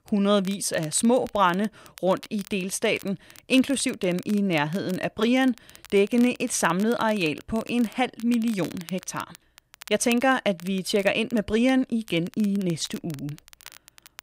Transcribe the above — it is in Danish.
hundredvis af små brænde rundt i delstaten, inklusiv dem i nærheden af Brian, dækkende et samlet areal på en halv million hektar. Jeg tænker, at vi tjekker ind med Brian igen i næste uge.